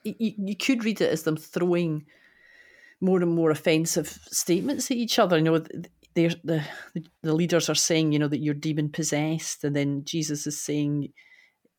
you could read it as them throwing more and more offensive statements at each other. You know the the the leaders are saying, you know, that you're demon possessed, and then Jesus is saying,